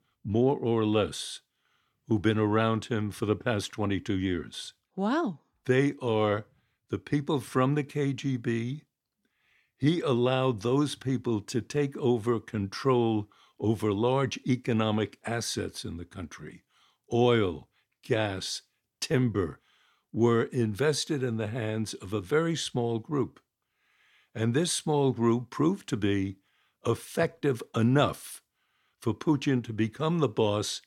more or less, who've been around him for the past 22 years. Wow. They are the people from the KGB. He allowed those people to take over control over large economic assets in the country. Oil, gas, timber were invested in the hands of a very small group. And this small group proved to be effective enough for Putin to become the boss